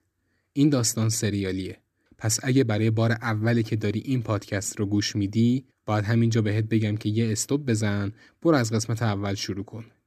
این داستان سریالیه پس اگه برای بار اولی که داری این پادکست رو گوش میدی باید همینجا بهت بگم که یه استوب بزن برو از قسمت اول شروع کن